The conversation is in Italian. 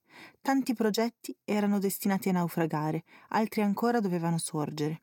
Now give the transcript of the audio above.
Tanti progetti erano destinati a naufragare, altri ancora dovevano sorgere.